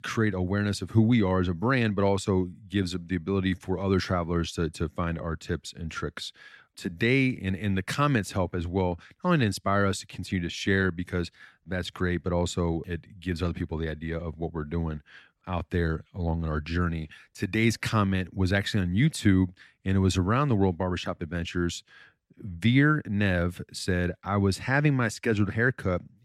create awareness of who we are as a brand, but also gives the ability for other travelers to, to find our tips and tricks. Today, and, and the comments help as well, not only to inspire us to continue to share because that's great, but also it gives other people the idea of what we're doing out there along our journey. Today's comment was actually on YouTube, and it was around the world barbershop adventures. Veer Nev said, I was having my scheduled haircut